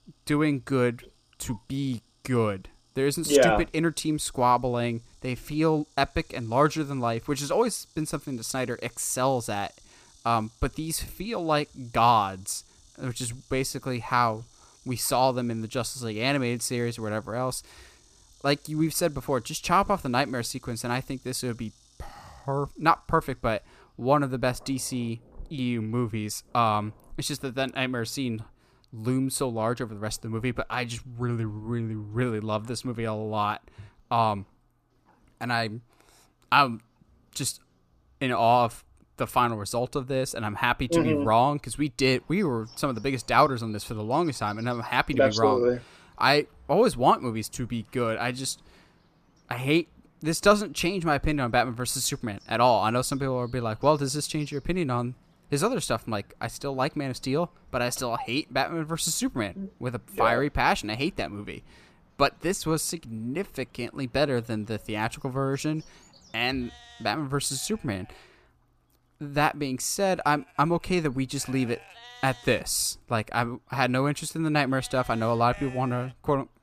doing good to be good. There isn't yeah. stupid inner team squabbling. They feel epic and larger than life, which has always been something that Snyder excels at. Um, but these feel like gods, which is basically how we saw them in the Justice League animated series or whatever else. Like we've said before, just chop off the nightmare sequence, and I think this would be, per- not perfect, but one of the best DC EU movies. Um, it's just that that nightmare scene looms so large over the rest of the movie. But I just really, really, really love this movie a lot. Um, and I'm, I'm, just in awe of the final result of this, and I'm happy to mm-hmm. be wrong because we did. We were some of the biggest doubters on this for the longest time, and I'm happy to Absolutely. be wrong. I always want movies to be good. I just, I hate this. Doesn't change my opinion on Batman versus Superman at all. I know some people will be like, "Well, does this change your opinion on his other stuff?" I'm like, I still like Man of Steel, but I still hate Batman versus Superman with a fiery passion. I hate that movie, but this was significantly better than the theatrical version and Batman versus Superman. That being said, I'm I'm okay that we just leave it. At this, like, I've, I had no interest in the nightmare stuff. I know a lot of people want to quote